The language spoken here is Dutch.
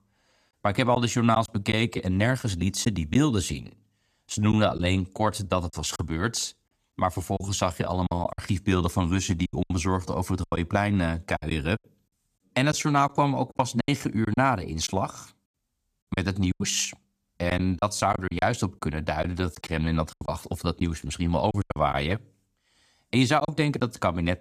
Maar ik heb al de journaals bekeken en nergens liet ze die beelden zien... Ze noemden alleen kort dat het was gebeurd, maar vervolgens zag je allemaal archiefbeelden van Russen die onbezorgd over het rode Plein kuieren. En het journaal kwam ook pas negen uur na de inslag met het nieuws. En dat zou er juist op kunnen duiden dat de Kremlin had gewacht of dat nieuws misschien wel over zou waaien. En je zou ook denken dat het kabinet